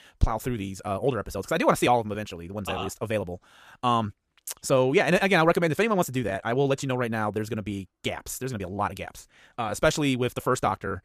plow through these uh, older episodes cuz I do want to see all of them eventually the ones that uh-huh. are at least available. Um so yeah, and again, I'll recommend if anyone wants to do that, I will let you know right now there's going to be gaps. There's going to be a lot of gaps. Uh, especially with the first doctor